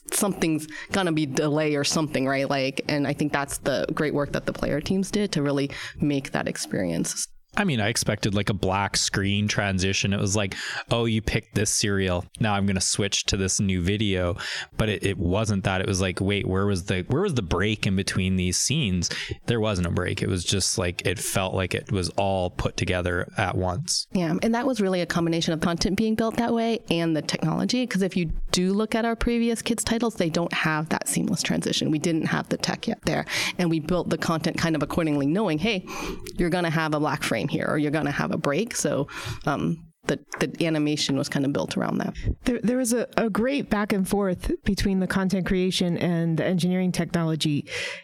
something's gonna be delay or something, right? Like, and I think that's the great work that the player teams did to really make that experience. I mean, I expected like a black screen transition. It was like, oh, you picked this serial. Now I'm gonna switch to this new video. But it it wasn't that. It was like, wait, where was the where was the break in between these scenes? There wasn't a break. It was just like it felt like it was all put together at once. Yeah. And that was really a combination of the content being built that way and the technology. Cause if you do look at our previous kids' titles, they don't have that seamless transition. We didn't have the tech yet there. And we built the content kind of accordingly, knowing, hey, you're gonna have a black frame here or you're gonna have a break. So um, the the animation was kind of built around that. There, there was a, a great back and forth between the content creation and the engineering technology.